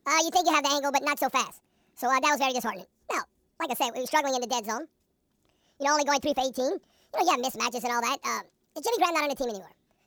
Uh, you think you have the angle, but not so fast so uh, that was very disheartening now like i said we're struggling in the dead zone you know only going three for eighteen you know you have mismatches and all that. Uh, is jimmy graham not on the team anymore